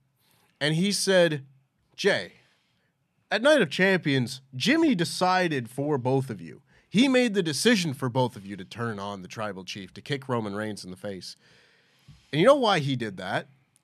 And he said, "Jay, at night of champions, Jimmy decided for both of you. He made the decision for both of you to turn on the tribal chief, to kick Roman Reigns in the face." And you know why he did that?